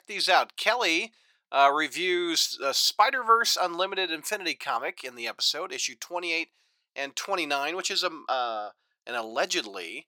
these out. Kelly uh, reviews Spider-Verse Unlimited Infinity Comic in the episode, issue 28 and 29, which is a, uh, an allegedly...